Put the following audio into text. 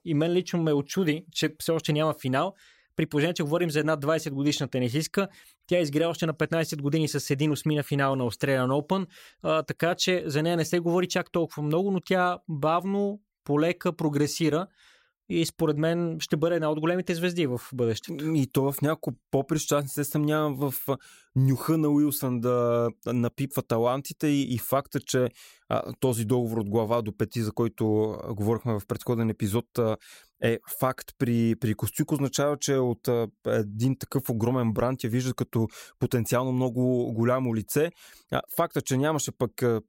и мен лично ме очуди, че все още няма финал. При положение, че говорим за една 20-годишна тенисистка, тя е изгрява още на 15 години с един осмин финал на Australian Open, а, Така че за нея не се говори чак толкова много, но тя бавно, полека прогресира и според мен ще бъде една от големите звезди в бъдещето. И, и то в няколко по че аз не се съмнявам в нюха на Уилсън да напипва талантите и, и факта, че този договор от глава до пети, за който говорихме в предходен епизод, е факт при, при Костюк. Означава, че от един такъв огромен бранд я вижда като потенциално много голямо лице. Факта, че нямаше пък